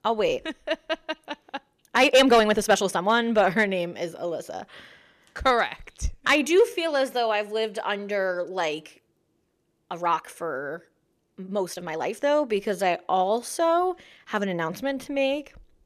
wait. I am going with a special someone, but her name is Alyssa. Correct. I do feel as though I've lived under like a rock for most of my life, though, because I also have an announcement to make.